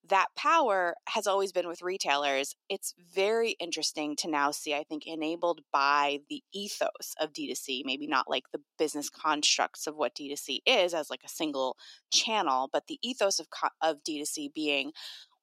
that power has always been with retailers. It's very interesting to now see I think enabled by the ethos of D2C, maybe not like the business constructs of what D2C is as like a single channel, but the ethos of co- of D2C being